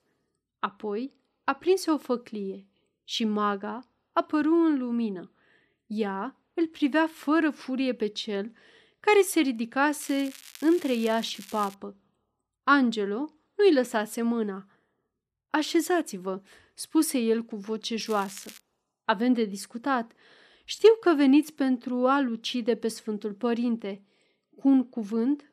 Apoi aprinse o făclie și maga apăru în lumină. Ea îl privea fără furie pe cel care se ridicase între ea și papă. Angelo nu-i lăsase mâna. Așezați-vă, spuse el cu voce joasă. Avem de discutat. Știu că veniți pentru a lucide pe Sfântul Părinte. Cu un cuvânt